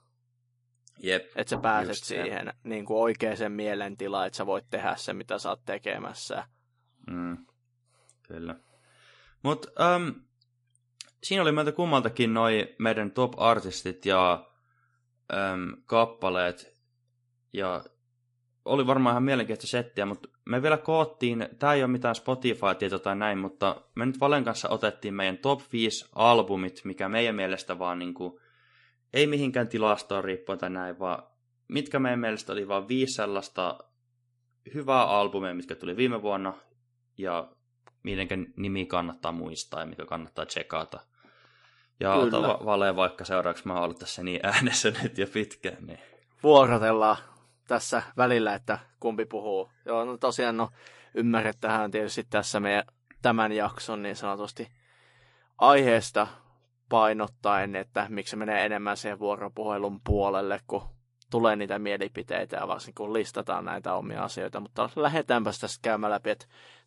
Jep, Et sä pääset siihen niinku oikeeseen mielentilaan, että sä voit tehdä se, mitä sä oot tekemässä. Mm, kyllä. Mut äm, siinä oli meiltä kummaltakin noi meidän top artistit ja äm, kappaleet ja oli varmaan ihan mielenkiintoista settiä, mutta me vielä koottiin tämä ei ole mitään Spotify-tieto tai näin, mutta me nyt Valen kanssa otettiin meidän top 5 albumit, mikä meidän mielestä vaan niinku ei mihinkään tilastoon riippuen tai näin, vaan mitkä meidän mielestä oli vain viisi sellaista hyvää albumia, mitkä tuli viime vuonna ja miten nimi kannattaa muistaa ja mikä kannattaa tsekata. Ja va- vaikka seuraavaksi mä oon ollut tässä niin äänessä nyt ja pitkään. Niin. Vuorotellaan tässä välillä, että kumpi puhuu. Joo, no tosiaan no ymmärrettähän tietysti tässä meidän tämän jakson niin sanotusti aiheesta, painottaen, että miksi se menee enemmän siihen vuoropuhelun puolelle, kun tulee niitä mielipiteitä ja varsinkin kun listataan näitä omia asioita. Mutta lähdetäänpä tästä käymään läpi, että